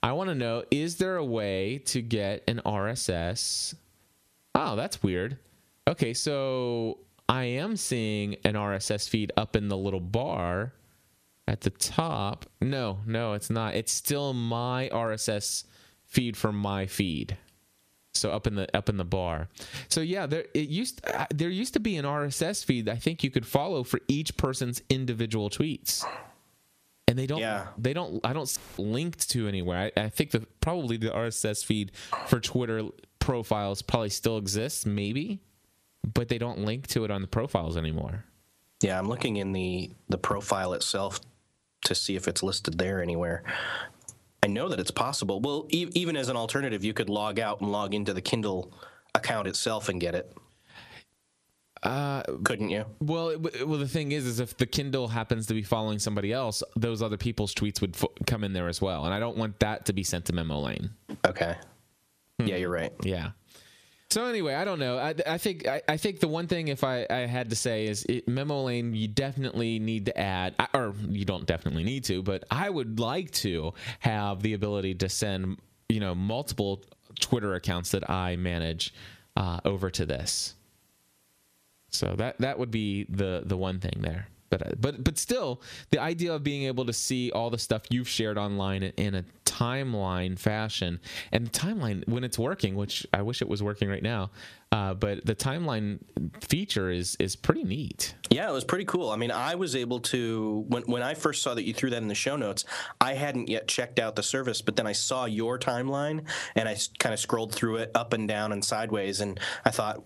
I wanna know is there a way to get an RSS? Oh, that's weird. Okay, so I am seeing an RSS feed up in the little bar at the top. No, no, it's not. It's still my RSS feed for my feed so up in the up in the bar so yeah there it used uh, there used to be an rss feed that i think you could follow for each person's individual tweets and they don't yeah. they don't i don't see linked to anywhere I, I think the probably the rss feed for twitter profiles probably still exists maybe but they don't link to it on the profiles anymore yeah i'm looking in the the profile itself to see if it's listed there anywhere i know that it's possible well e- even as an alternative you could log out and log into the kindle account itself and get it uh, couldn't you well it, well, the thing is is if the kindle happens to be following somebody else those other people's tweets would fo- come in there as well and i don't want that to be sent to memo lane okay hmm. yeah you're right yeah so anyway, I don't know i i think I, I think the one thing if i, I had to say is it memo lane, you definitely need to add or you don't definitely need to, but I would like to have the ability to send you know multiple Twitter accounts that I manage uh, over to this so that that would be the the one thing there but but still the idea of being able to see all the stuff you've shared online in a timeline fashion and the timeline when it's working which I wish it was working right now uh, but the timeline feature is is pretty neat yeah it was pretty cool I mean I was able to when, when I first saw that you threw that in the show notes I hadn't yet checked out the service but then I saw your timeline and I kind of scrolled through it up and down and sideways and I thought